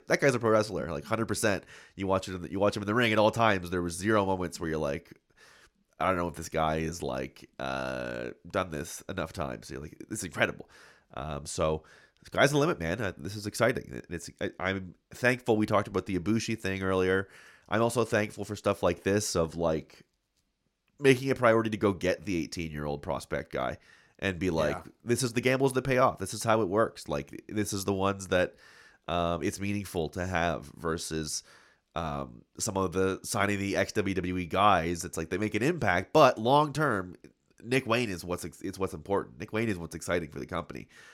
that guy's a pro wrestler, like hundred percent. You watch him, you watch him in the ring at all times. There was zero moments where you're like, I don't know if this guy is like uh, done this enough times. it's like, incredible. Um, so this guy's the limit, man. Uh, this is exciting. It, it's I, I'm thankful we talked about the Ibushi thing earlier. I'm also thankful for stuff like this of like. Making a priority to go get the eighteen-year-old prospect guy, and be like, yeah. "This is the gambles that pay off. This is how it works. Like, this is the ones that um, it's meaningful to have versus um, some of the signing the X WWE guys. It's like they make an impact, but long term, Nick Wayne is what's ex- it's what's important. Nick Wayne is what's exciting for the company.